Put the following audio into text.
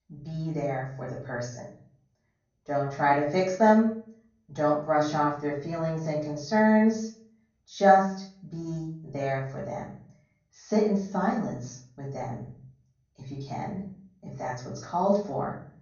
be there for the person. Don't try to fix them, don't brush off their feelings and concerns. Just be there for them. Sit in silence with them if you can, if that's what's called for,